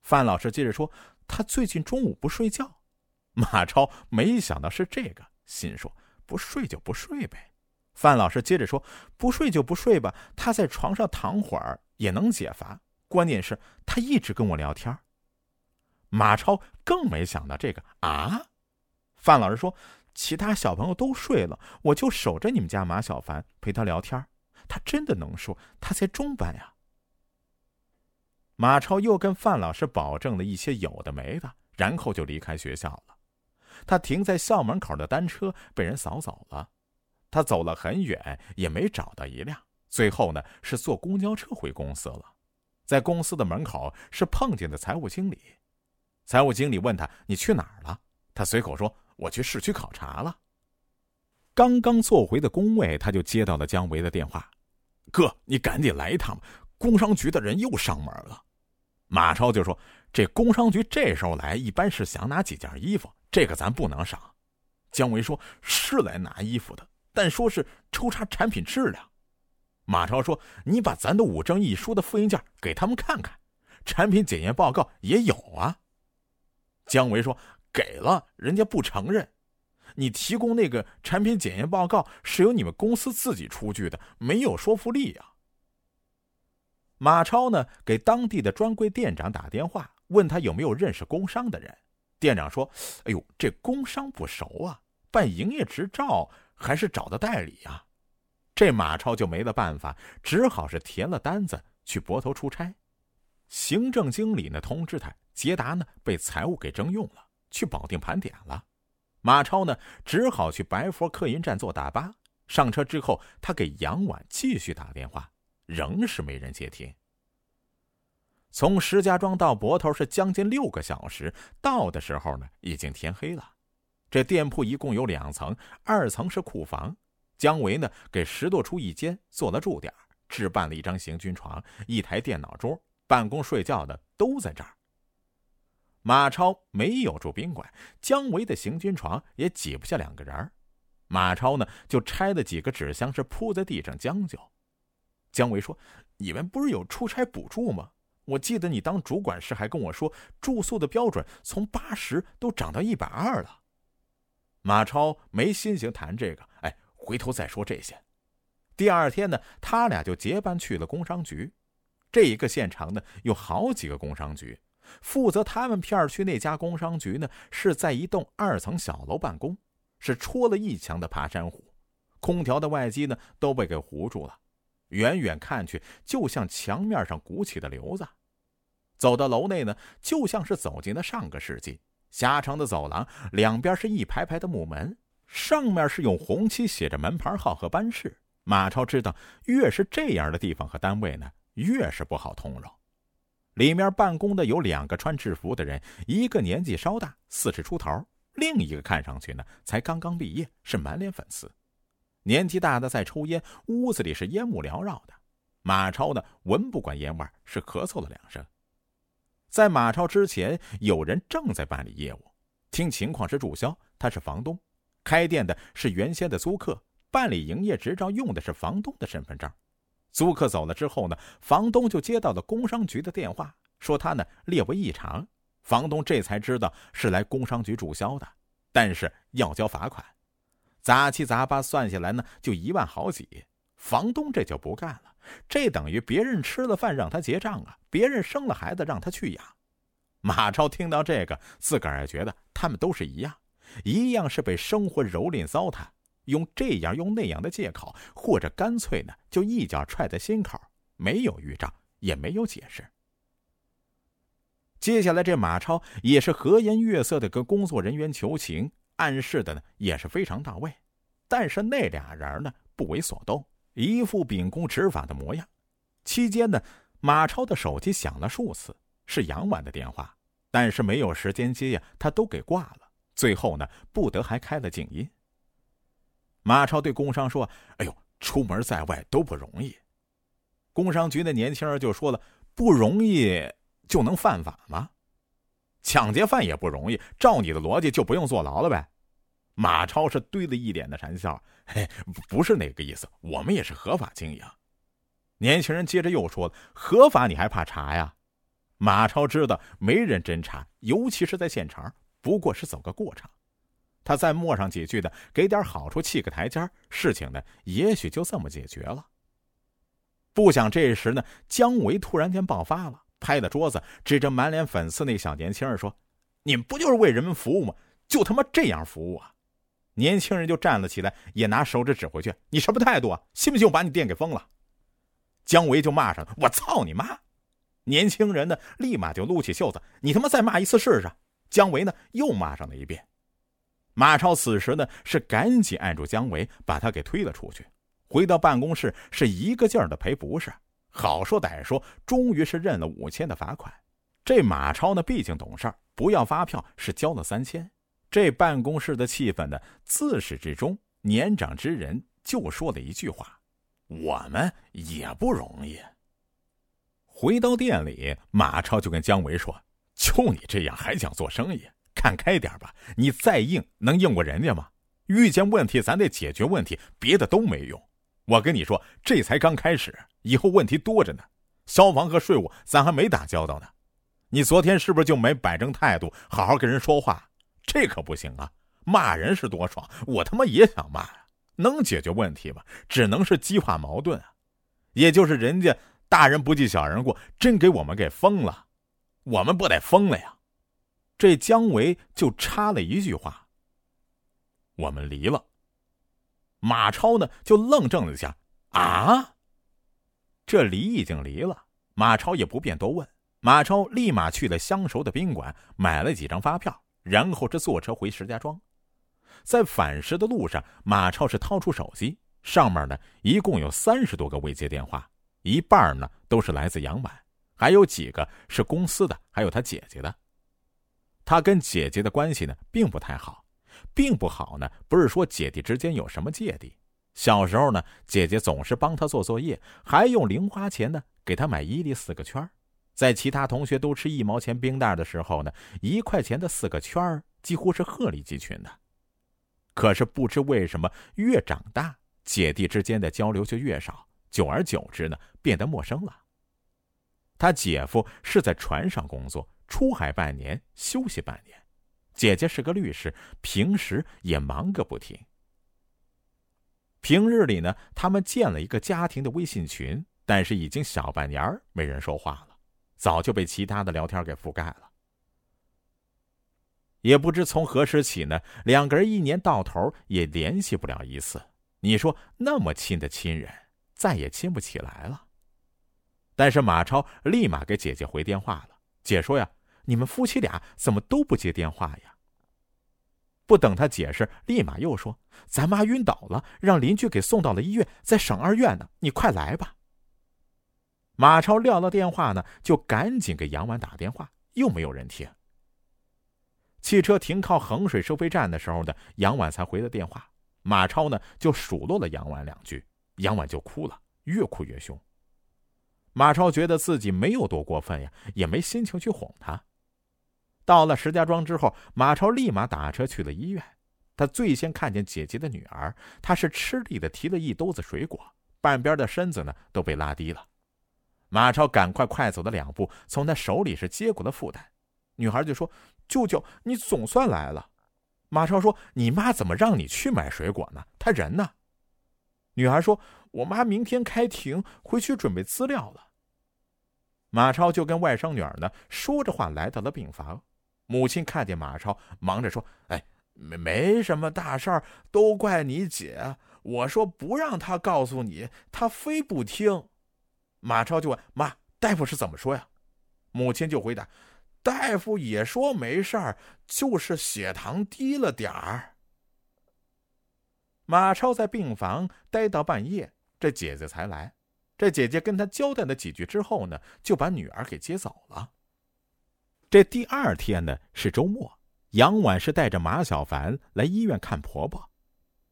范老师接着说：“他最近中午不睡觉。”马超没想到是这个，心说：“不睡就不睡呗。”范老师接着说：“不睡就不睡吧，他在床上躺会儿也能解乏。关键是他一直跟我聊天。”马超更没想到这个啊！范老师说。其他小朋友都睡了，我就守着你们家马小凡陪他聊天。他真的能说，他才中班呀。马超又跟范老师保证了一些有的没的，然后就离开学校了。他停在校门口的单车被人扫走了。他走了很远也没找到一辆，最后呢是坐公交车回公司了。在公司的门口是碰见的财务经理。财务经理问他：“你去哪儿了？”他随口说。我去市区考察了，刚刚坐回的工位，他就接到了姜维的电话：“哥，你赶紧来一趟吧，工商局的人又上门了。”马超就说：“这工商局这时候来，一般是想拿几件衣服，这个咱不能上。”姜维说：“是来拿衣服的，但说是抽查产品质量。”马超说：“你把咱的五证一书的复印件给他们看看，产品检验报告也有啊。”姜维说。给了人家不承认，你提供那个产品检验报告是由你们公司自己出具的，没有说服力呀、啊。马超呢，给当地的专柜店长打电话，问他有没有认识工商的人。店长说：“哎呦，这工商不熟啊，办营业执照还是找的代理啊。”这马超就没了办法，只好是填了单子去泊头出差。行政经理呢，通知他捷达呢被财务给征用了。去保定盘点了，马超呢只好去白佛客运站坐大巴。上车之后，他给杨婉继续打电话，仍是没人接听。从石家庄到泊头是将近六个小时，到的时候呢已经天黑了。这店铺一共有两层，二层是库房。姜维呢给石垛出一间做了住点，置办了一张行军床、一台电脑桌，办公睡觉的都在这儿。马超没有住宾馆，姜维的行军床也挤不下两个人马超呢，就拆了几个纸箱，是铺在地上将就。姜维说：“你们不是有出差补助吗？我记得你当主管时还跟我说，住宿的标准从八十都涨到一百二了。”马超没心情谈这个，哎，回头再说这些。第二天呢，他俩就结伴去了工商局。这一个县城呢，有好几个工商局。负责他们片区那家工商局呢，是在一栋二层小楼办公，是戳了一墙的爬山虎，空调的外机呢都被给糊住了，远远看去就像墙面上鼓起的瘤子。走到楼内呢，就像是走进了上个世纪，狭长的走廊两边是一排排的木门，上面是用红漆写着门牌号和班室。马超知道，越是这样的地方和单位呢，越是不好通融。里面办公的有两个穿制服的人，一个年纪稍大，四十出头；另一个看上去呢，才刚刚毕业，是满脸粉丝，年纪大的在抽烟，屋子里是烟雾缭绕的。马超呢，闻不管烟味，是咳嗽了两声。在马超之前，有人正在办理业务，听情况是注销。他是房东，开店的是原先的租客，办理营业执照用的是房东的身份证。租客走了之后呢，房东就接到了工商局的电话，说他呢列为异常。房东这才知道是来工商局注销的，但是要交罚款，杂七杂八算下来呢，就一万好几。房东这就不干了，这等于别人吃了饭让他结账啊，别人生了孩子让他去养。马超听到这个，自个儿也觉得他们都是一样，一样是被生活蹂躏糟蹋。用这样用那样的借口，或者干脆呢就一脚踹在心口，没有预兆，也没有解释。接下来，这马超也是和颜悦色的跟工作人员求情，暗示的呢也是非常到位。但是那俩人呢不为所动，一副秉公执法的模样。期间呢，马超的手机响了数次，是杨婉的电话，但是没有时间接呀、啊，他都给挂了。最后呢，不得还开了静音。马超对工商说：“哎呦，出门在外都不容易。”工商局那年轻人就说了：“不容易就能犯法吗？抢劫犯也不容易，照你的逻辑就不用坐牢了呗？”马超是堆了一脸的馋笑：“嘿，不是那个意思，我们也是合法经营。”年轻人接着又说了：“合法你还怕查呀？”马超知道没人侦查，尤其是在现场，不过是走个过场。他再默上几句的，给点好处，砌个台阶事情呢，也许就这么解决了。不想这时呢，姜维突然间爆发了，拍的桌子，指着满脸粉刺那小年轻人说：“你们不就是为人民服务吗？就他妈这样服务啊！”年轻人就站了起来，也拿手指指回去：“你什么态度啊？信不信我把你店给封了？”姜维就骂上了：“我操你妈！”年轻人呢，立马就撸起袖子：“你他妈再骂一次试试！”姜维呢，又骂上了一遍。马超此时呢是赶紧按住姜维，把他给推了出去。回到办公室，是一个劲儿的赔不是，好说歹说，终于是认了五千的罚款。这马超呢，毕竟懂事儿，不要发票，是交了三千。这办公室的气氛呢，自始至终，年长之人就说了一句话：“我们也不容易。”回到店里，马超就跟姜维说：“就你这样，还想做生意？”看开点吧，你再硬能硬过人家吗？遇见问题咱得解决问题，别的都没用。我跟你说，这才刚开始，以后问题多着呢。消防和税务咱还没打交道呢，你昨天是不是就没摆正态度，好好跟人说话？这可不行啊！骂人是多爽，我他妈也想骂啊，能解决问题吗？只能是激化矛盾啊。也就是人家大人不计小人过，真给我们给封了，我们不得疯了呀。这姜维就插了一句话：“我们离了。”马超呢就愣怔了一下，“啊？这离已经离了。”马超也不便多问，马超立马去了相熟的宾馆，买了几张发票，然后这坐车回石家庄。在返时的路上，马超是掏出手机，上面呢一共有三十多个未接电话，一半呢都是来自杨婉，还有几个是公司的，还有他姐姐的。他跟姐姐的关系呢，并不太好，并不好呢，不是说姐弟之间有什么芥蒂。小时候呢，姐姐总是帮他做作业，还用零花钱呢给他买伊利四个圈在其他同学都吃一毛钱冰袋的时候呢，一块钱的四个圈几乎是鹤立鸡群的。可是不知为什么，越长大，姐弟之间的交流就越少，久而久之呢，变得陌生了。他姐夫是在船上工作。出海半年，休息半年。姐姐是个律师，平时也忙个不停。平日里呢，他们建了一个家庭的微信群，但是已经小半年没人说话了，早就被其他的聊天给覆盖了。也不知从何时起呢，两个人一年到头也联系不了一次。你说那么亲的亲人，再也亲不起来了。但是马超立马给姐姐回电话了，姐说呀。你们夫妻俩怎么都不接电话呀？不等他解释，立马又说：“咱妈晕倒了，让邻居给送到了医院，在省二院呢，你快来吧。”马超撂了电话呢，就赶紧给杨婉打电话，又没有人听。汽车停靠衡水收费站的时候呢，杨婉才回了电话，马超呢就数落了杨婉两句，杨婉就哭了，越哭越凶。马超觉得自己没有多过分呀，也没心情去哄她。到了石家庄之后，马超立马打车去了医院。他最先看见姐姐的女儿，她是吃力地提了一兜子水果，半边的身子呢都被拉低了。马超赶快快走了两步，从他手里是接过了负担。女孩就说：“舅舅，你总算来了。”马超说：“你妈怎么让你去买水果呢？她人呢？”女孩说：“我妈明天开庭，回去准备资料了。”马超就跟外甥女儿呢说着话来到了病房。母亲看见马超，忙着说：“哎，没没什么大事儿，都怪你姐。我说不让她告诉你，她非不听。”马超就问：“妈，大夫是怎么说呀？”母亲就回答：“大夫也说没事儿，就是血糖低了点儿。”马超在病房待到半夜，这姐姐才来。这姐姐跟他交代了几句之后呢，就把女儿给接走了。这第二天呢是周末，杨婉是带着马小凡来医院看婆婆